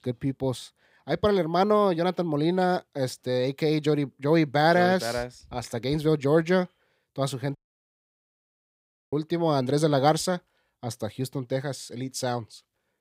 good peoples. Ahí para el hermano Jonathan Molina, este, A.K.A. Joey, Joey, Badass, Joey Badass, hasta Gainesville, Georgia, toda su gente por último Andrés de la Garza, hasta Houston, Texas, Elite Sounds.